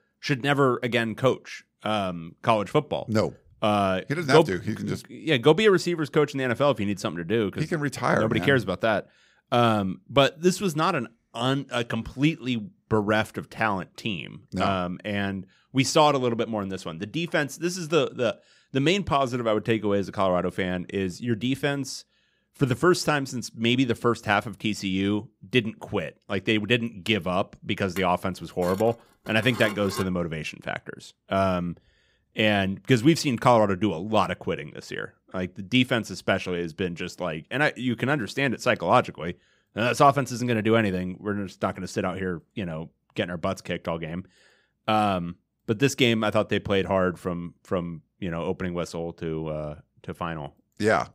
should never again coach um, college football. No. Uh he doesn't go, have to. he can just yeah go be a receiver's coach in the NFL if you need something to do because he can retire. Nobody man. cares about that. Um but this was not an un, a completely bereft of talent team. No. Um and we saw it a little bit more in this one. The defense, this is the the the main positive I would take away as a Colorado fan is your defense, for the first time since maybe the first half of TCU, didn't quit. Like they didn't give up because the offense was horrible. And I think that goes to the motivation factors. Um, and because we've seen Colorado do a lot of quitting this year. Like the defense, especially, has been just like, and I, you can understand it psychologically. And this offense isn't going to do anything. We're just not going to sit out here, you know, getting our butts kicked all game. Um, but this game, I thought they played hard from from you know opening whistle to uh, to final. Yeah,